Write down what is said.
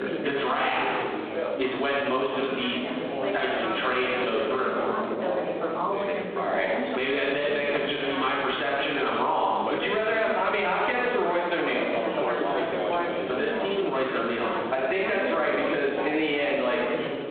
the draft is when most of these types of trades go through all right Maybe that that could just be my perception, and I'm wrong. But would you rather have Jaime Jaquez or Royce O'Neill for this team? Royce O'Neill, I think that's right because in the end, like,